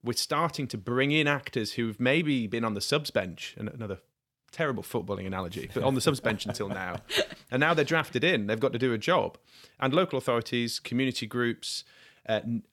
We're starting to bring in actors who've maybe been on the subs bench, and another terrible footballing analogy, but on the subs bench until now. And now they're drafted in, they've got to do a job. And local authorities, community groups.